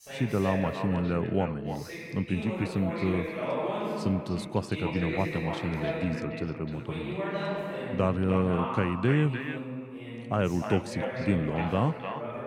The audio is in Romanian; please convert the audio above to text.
și de la mașinile oamenilor. În principiu sunt... Sunt scoase ca vinovate mașinile diesel, cele pe motorină. Dar, ca idee, aerul toxic din Londra